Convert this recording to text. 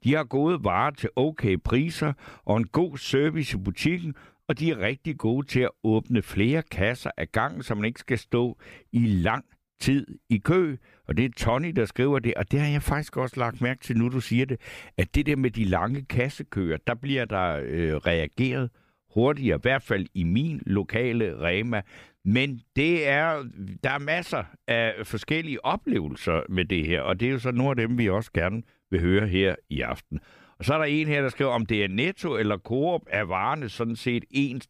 de har gode varer til okay priser og en god service i butikken, og de er rigtig gode til at åbne flere kasser af gangen, så man ikke skal stå i lang tid i kø. Og det er Tony, der skriver det, og det har jeg faktisk også lagt mærke til, nu du siger det, at det der med de lange kassekøer, der bliver der øh, reageret hurtigere, i hvert fald i min lokale Rema. men det er der er masser af forskellige oplevelser med det her og det er jo så nogle af dem, vi også gerne vil høre her i aften, og så er der en her der skriver, om det er Netto eller Coop er varerne sådan set ens